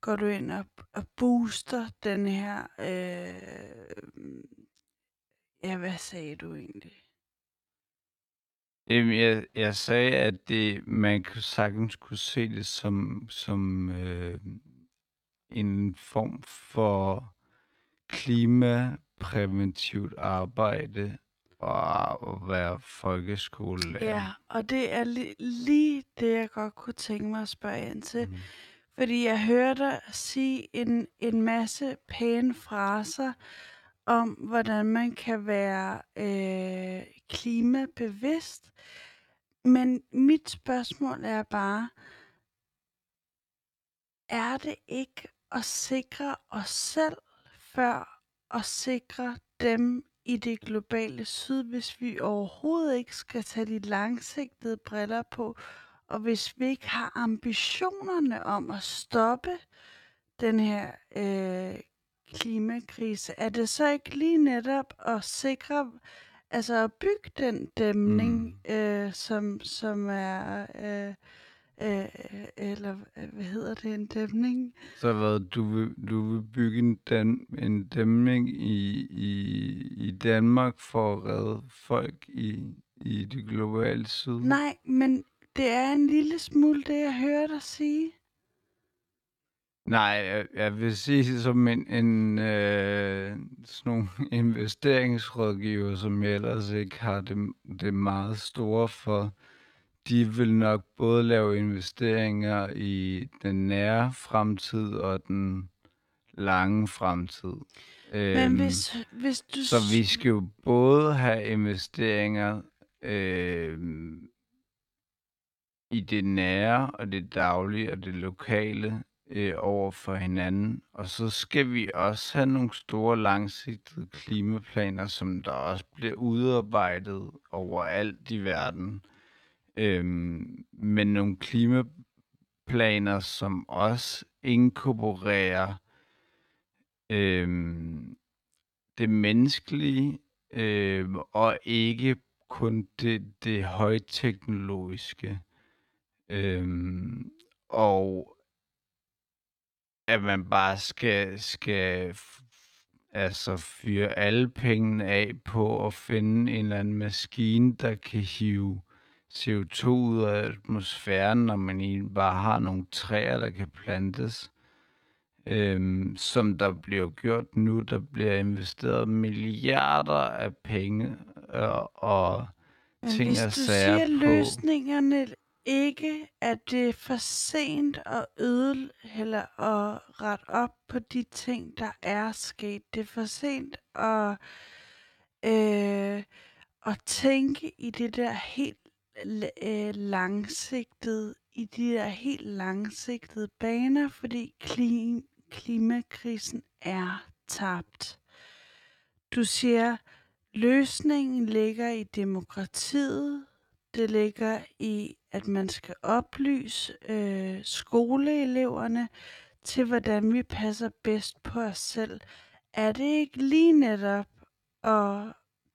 går du ind og booster den her. Øh, ja, hvad sagde du egentlig? Jeg sagde, at det, man kunne sagtens kunne se det som, som en form for klimapræventivt arbejde at være folkeskolelærer. Ja, og det er lige det, jeg godt kunne tænke mig at spørge ind til. Mm. Fordi jeg hørte dig sige en, en masse pæne fraser om, hvordan man kan være øh, klimabevidst. Men mit spørgsmål er bare, er det ikke at sikre os selv før at sikre dem i det globale syd, hvis vi overhovedet ikke skal tage de langsigtede briller på, og hvis vi ikke har ambitionerne om at stoppe, den her øh, klimakrise er det så ikke lige netop at sikre altså at bygge den dæmning mm. øh, som, som er øh, øh, eller hvad hedder det en dæmning så hvad, du vil, du vil bygge en, dæm, en dæmning i, i, i Danmark for at redde folk i i det globale syd? nej men det er en lille smule det jeg hører dig sige nej jeg, jeg vil sige som en, en øh, sådan nogle investeringsrådgiver som jeg ellers ikke har det, det meget store for de vil nok både lave investeringer i den nære fremtid og den lange fremtid. Men hvis, hvis du... Så vi skal jo både have investeringer øh, i det nære og det daglige og det lokale øh, over for hinanden, og så skal vi også have nogle store langsigtede klimaplaner, som der også bliver udarbejdet over alt i verden, øh, men nogle klimaplaner, som også inkorporerer øh, det menneskelige øh, og ikke kun det, det højteknologiske. Øh, og at man bare skal, skal f- altså fyre alle pengene af på at finde en eller anden maskine, der kan hive CO2 ud af atmosfæren, når man egentlig bare har nogle træer der kan plantes, øhm, som der bliver gjort nu, der bliver investeret milliarder af penge og, og ting Men hvis og sager på. Men du siger løsningerne ikke, at det er for sent at ødelægge eller at rette op på de ting der er sket. Det er for sent at, øh, at tænke i det der helt langsigtede, i de der helt langsigtede baner, fordi klimakrisen er tabt. Du siger løsningen ligger i demokratiet. Det ligger i, at man skal oplyse øh, skoleeleverne til, hvordan vi passer bedst på os selv. Er det ikke lige netop at